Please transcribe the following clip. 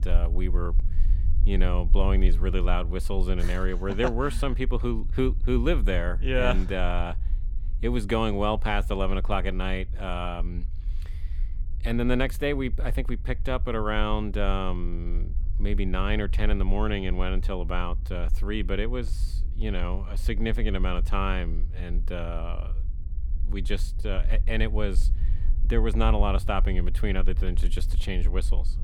uh, we were you know blowing these really loud whistles in an area where there were some people who who who lived there yeah and uh it was going well past eleven o'clock at night um and then the next day we i think we picked up at around um maybe nine or ten in the morning and went until about uh three but it was you know a significant amount of time and uh we just uh, a, and it was there was not a lot of stopping in between, other than to just to change whistles,